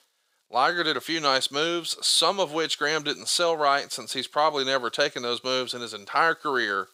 Liger did a few nice moves, some of which Graham didn't sell right, since he's probably never taken those moves in his entire career.